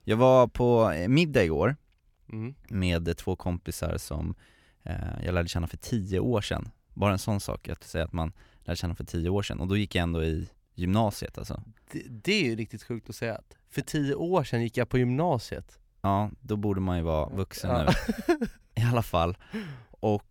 Jag var på middag igår, mm. med två kompisar som eh, jag lärde känna för tio år sedan, bara en sån sak, att säga att man för tio år sedan och då gick jag ändå i gymnasiet alltså Det, det är ju riktigt sjukt att säga, att för tio år sedan gick jag på gymnasiet Ja, då borde man ju vara vuxen mm. ja. nu i alla fall